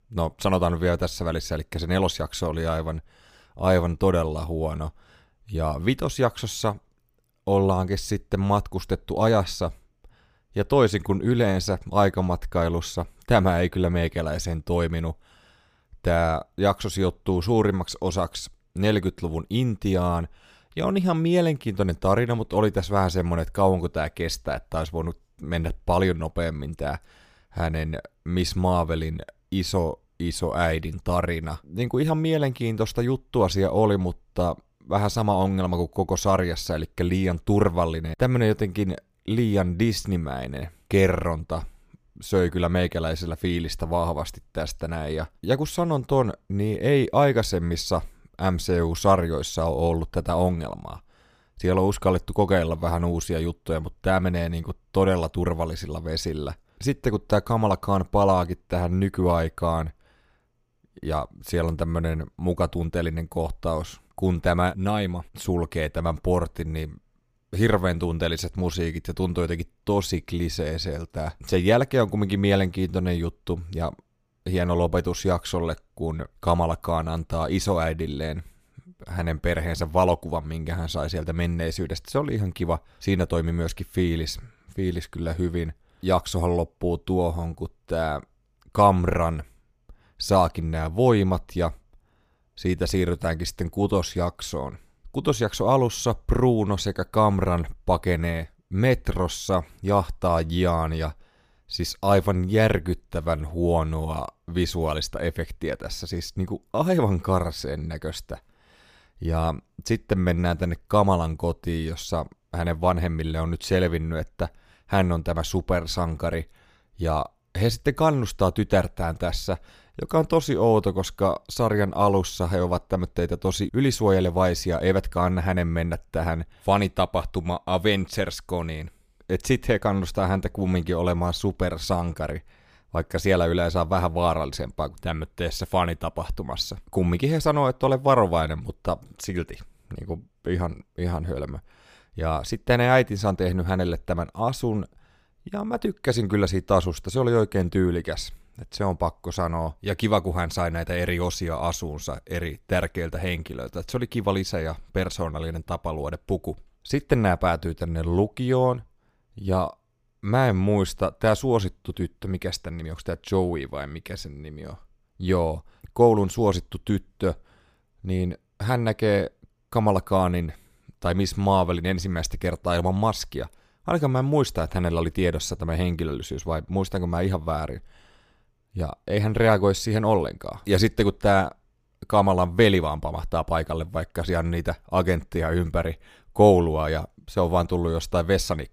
No, sanotaan vielä tässä välissä, eli se nelosjakso oli aivan, aivan, todella huono. Ja vitosjaksossa ollaankin sitten matkustettu ajassa. Ja toisin kuin yleensä aikamatkailussa, tämä ei kyllä meikäläiseen toiminut. Tämä jakso sijoittuu suurimmaksi osaksi 40-luvun Intiaan. Ja on ihan mielenkiintoinen tarina, mutta oli tässä vähän semmoinen, että kauanko tämä kestää, että olisi voinut mennä paljon nopeammin tämä hänen Miss Marvelin iso, iso äidin tarina. Niin kuin ihan mielenkiintoista juttua siellä oli, mutta vähän sama ongelma kuin koko sarjassa, eli liian turvallinen. Tämmönen jotenkin liian disnimäinen kerronta söi kyllä meikäläisellä fiilistä vahvasti tästä näin. Ja kun sanon ton, niin ei aikaisemmissa MCU-sarjoissa ole ollut tätä ongelmaa. Siellä on uskallettu kokeilla vähän uusia juttuja, mutta tää menee niin kuin todella turvallisilla vesillä sitten kun tämä kamalakaan palaakin tähän nykyaikaan, ja siellä on tämmöinen mukatunteellinen kohtaus, kun tämä naima sulkee tämän portin, niin hirveän tunteelliset musiikit, ja tuntuu jotenkin tosi kliseiseltä. Sen jälkeen on kuitenkin mielenkiintoinen juttu, ja hieno lopetus jaksolle, kun kamalakaan antaa isoäidilleen hänen perheensä valokuvan, minkä hän sai sieltä menneisyydestä. Se oli ihan kiva. Siinä toimi myöskin fiilis. Fiilis kyllä hyvin jaksohan loppuu tuohon, kun tämä kamran saakin nämä voimat ja siitä siirrytäänkin sitten kutosjaksoon. Kutosjakso alussa Bruno sekä kamran pakenee metrossa jahtaa jaan ja siis aivan järkyttävän huonoa visuaalista efektiä tässä, siis niin kuin aivan karseen näköistä. Ja sitten mennään tänne kamalan kotiin, jossa hänen vanhemmille on nyt selvinnyt, että hän on tämä supersankari, ja he sitten kannustaa tytärtään tässä, joka on tosi outo, koska sarjan alussa he ovat tämmöteitä tosi ylisuojelevaisia, eivätkä anna hänen mennä tähän fanitapahtuma-Avengers-koniin. Että sit he kannustaa häntä kumminkin olemaan supersankari, vaikka siellä yleensä on vähän vaarallisempaa kuin tämmöteissä fanitapahtumassa. Kumminkin he sanoo, että ole varovainen, mutta silti, niinku ihan, ihan hölmö. Ja sitten ne äitinsä on tehnyt hänelle tämän asun. Ja mä tykkäsin kyllä siitä asusta, se oli oikein tyylikäs. Että se on pakko sanoa. Ja kiva, kun hän sai näitä eri osia asuunsa eri tärkeiltä henkilöiltä. se oli kiva lisä ja persoonallinen tapa luoda puku. Sitten nämä päätyy tänne lukioon. Ja mä en muista, Tää suosittu tyttö, mikä sitä on nimi, onko tää Joey vai mikä sen nimi on? Joo, koulun suosittu tyttö. Niin hän näkee Kamalakaanin tai missä maavälin ensimmäistä kertaa ilman maskia? Ainakaan mä en muista, että hänellä oli tiedossa tämä henkilöllisyys, vai muistanko mä ihan väärin? Ja ei hän reagoi siihen ollenkaan. Ja sitten kun tämä kamalan veli vaan pamahtaa paikalle, vaikka siellä niitä agentteja ympäri koulua, ja se on vaan tullut jostain